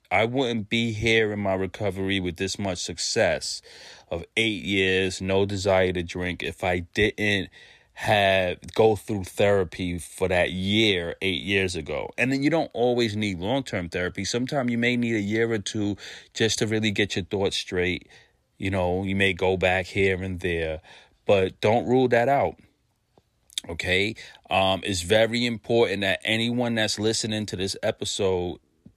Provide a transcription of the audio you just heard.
I wouldn't be here in my recovery with this much success of eight years, no desire to drink if I didn't had go through therapy for that year 8 years ago. And then you don't always need long-term therapy. Sometimes you may need a year or two just to really get your thoughts straight. You know, you may go back here and there, but don't rule that out. Okay? Um it's very important that anyone that's listening to this episode,